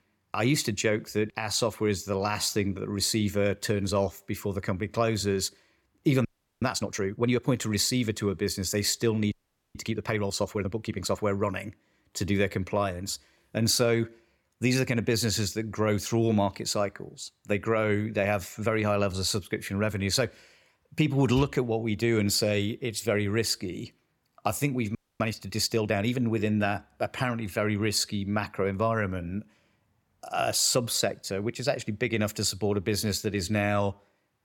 i used to joke that our software is the last thing that the receiver turns off before the company closes. even that's not true. when you appoint a receiver to a business, they still need to keep the payroll software and the bookkeeping software running to do their compliance. and so these are the kind of businesses that grow through all market cycles. they grow, they have very high levels of subscription revenue. so people would look at what we do and say, it's very risky. I think we've managed to distill down, even within that apparently very risky macro environment, a subsector which is actually big enough to support a business that is now